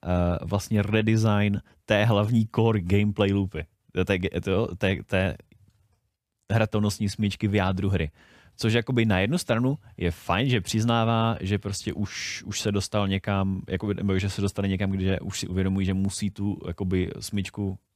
uh, vlastně redesign té hlavní core gameplay loopy, té, to, té, té hratelnostní smyčky v jádru hry. Což, jakoby, na jednu stranu je fajn, že přiznává, že prostě už už se dostal někam, jakoby, nebo že se dostal někam, když už si uvědomují, že musí tu, jakoby, smyčku